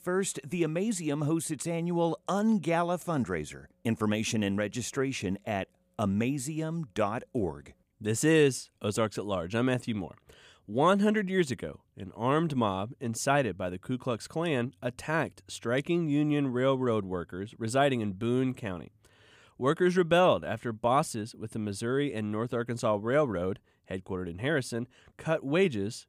21st, the Amazium hosts its annual Ungala fundraiser. Information and registration at amazium.org. This is Ozarks at Large. I'm Matthew Moore. 100 years ago, an armed mob incited by the Ku Klux Klan attacked striking Union railroad workers residing in Boone County. Workers rebelled after bosses with the Missouri and North Arkansas Railroad, headquartered in Harrison, cut wages